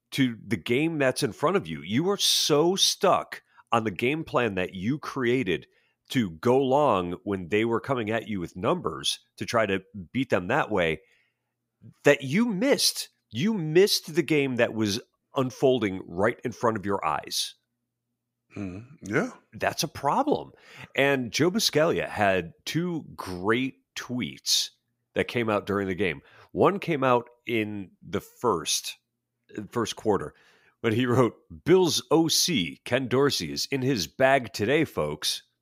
to the game that's in front of you. You are so stuck on the game plan that you created. To go long when they were coming at you with numbers to try to beat them that way, that you missed. You missed the game that was unfolding right in front of your eyes. Mm, yeah. That's a problem. And Joe Buscalia had two great tweets that came out during the game. One came out in the first, first quarter, when he wrote Bills OC Ken Dorsey is in his bag today, folks